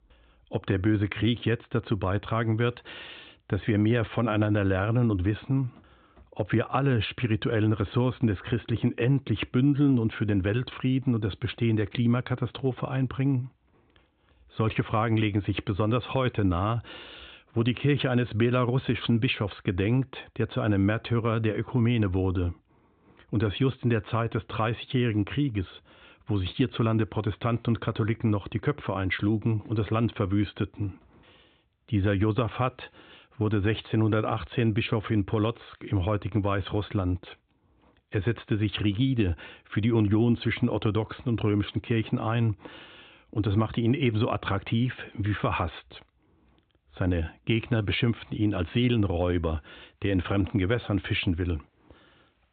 Ob der böse Krieg jetzt dazu beitragen wird, dass wir mehr voneinander lernen und wissen, ob wir alle spirituellen ressourcen des christlichen endlich bündeln und für den weltfrieden und das bestehen der klimakatastrophe einbringen solche fragen legen sich besonders heute nahe wo die kirche eines belarussischen bischofs gedenkt der zu einem märtyrer der ökumene wurde und das just in der zeit des dreißigjährigen krieges wo sich hierzulande protestanten und katholiken noch die köpfe einschlugen und das land verwüsteten dieser josaphat Wurde 1618 Bischof in Polotzk im heutigen Weißrussland. Er setzte sich rigide für die Union zwischen orthodoxen und römischen Kirchen ein und das machte ihn ebenso attraktiv wie verhasst. Seine Gegner beschimpften ihn als Seelenräuber, der in fremden Gewässern fischen will.